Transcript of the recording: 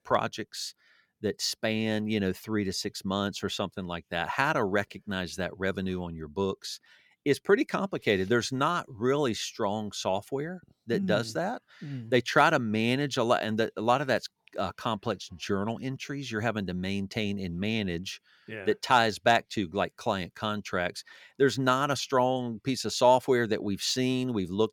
projects that span, you know, three to six months or something like that, how to recognize that revenue on your books is pretty complicated. There's not really strong software that mm-hmm. does that. Mm-hmm. They try to manage a lot, and the, a lot of that's. Uh, complex journal entries you're having to maintain and manage yeah. that ties back to like client contracts there's not a strong piece of software that we've seen we've